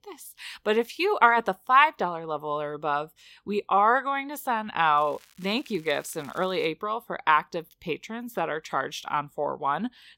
this. But if you are at the five dollar level or above, we are going to send out thank you gifts in early April for active patrons that are charged on 4 1.